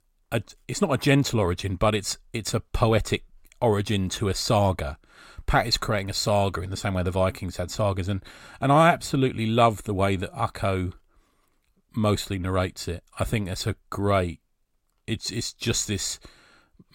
a, it's not a gentle origin but it's it's a poetic origin to a saga pat is creating a saga in the same way the vikings had sagas and, and i absolutely love the way that Ucko mostly narrates it i think it's a great it's it's just this